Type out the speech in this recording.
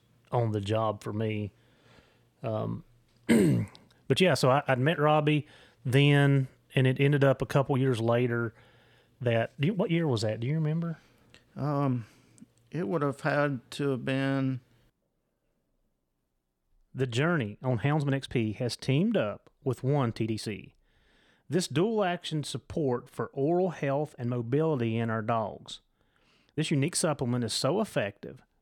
on the job for me. Um, but yeah, so I, I'd met Robbie then and it ended up a couple years later that, do you, what year was that? Do you remember? Um, it would have had to have been The Journey on Houndsman XP has teamed up with one TDC. This dual action support for oral health and mobility in our dogs. This unique supplement is so effective